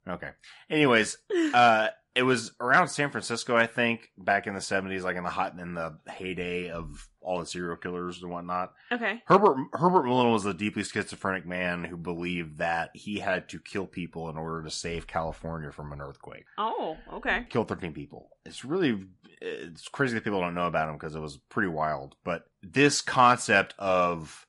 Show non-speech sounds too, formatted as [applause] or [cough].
okay anyways uh [laughs] It was around San Francisco, I think, back in the 70s like in the hot and in the heyday of all the serial killers and whatnot. Okay. Herbert Herbert Millen was a deeply schizophrenic man who believed that he had to kill people in order to save California from an earthquake. Oh, okay. He killed 13 people. It's really it's crazy that people don't know about him because it was pretty wild, but this concept of